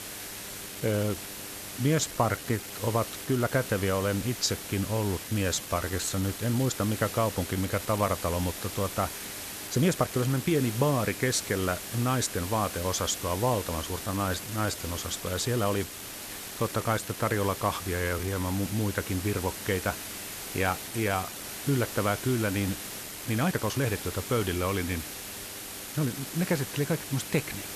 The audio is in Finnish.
Öö, miesparkit ovat kyllä käteviä. Olen itsekin ollut miesparkissa nyt. En muista, mikä kaupunki, mikä tavaratalo, mutta tuota, se miesparkki – oli semmoinen pieni baari keskellä naisten vaateosastoa, – valtavan suurta naisten osastoa. Ja siellä oli totta kai sitä tarjolla kahvia ja hieman muitakin virvokkeita. Ja, ja yllättävää kyllä, niin – niin ne aikakauslehdet, joita pöydillä oli, niin ne, oli, ne, käsitteli kaikki tämmöistä